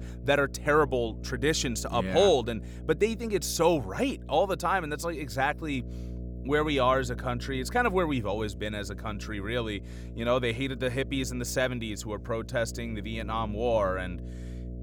that are terrible traditions to uphold. Yeah. And but they think it's so right all the time. And that's like exactly where we are as a country it's kind of where we've always been as a country really you know they hated the hippies in the 70s who were protesting the vietnam war and